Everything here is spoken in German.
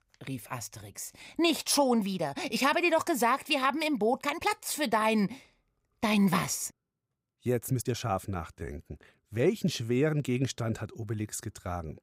rief Asterix. Nicht schon wieder. Ich habe dir doch gesagt, wir haben im Boot keinen Platz für deinen, dein was. Jetzt müsst ihr scharf nachdenken. Welchen schweren Gegenstand hat Obelix getragen?